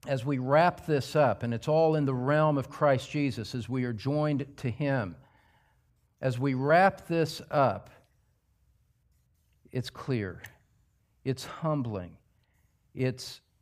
as we wrap this up, and it's all in the realm of Christ Jesus, as we are joined to Him, as we wrap this up, it's clear. It's humbling. It's